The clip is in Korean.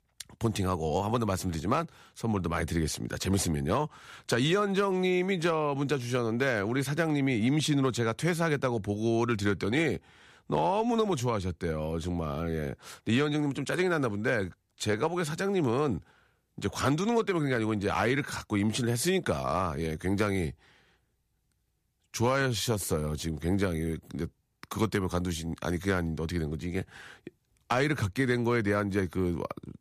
폰팅하고, 한번더 말씀드리지만, 선물도 많이 드리겠습니다. 재밌으면요. 자, 이현정 님이 저 문자 주셨는데, 우리 사장님이 임신으로 제가 퇴사하겠다고 보고를 드렸더니, 너무너무 좋아하셨대요. 정말, 예. 근데 이현정 님좀 짜증이 났나 본데, 제가 보기에 사장님은, 이제 관두는 것 때문에 그게 아니고, 이제 아이를 갖고 임신을 했으니까, 예, 굉장히, 좋아하셨어요. 지금 굉장히, 이제 그것 때문에 관두신, 아니, 그게 아닌데 어떻게 된 거지? 이게, 아이를 갖게 된 거에 대한 이제 그~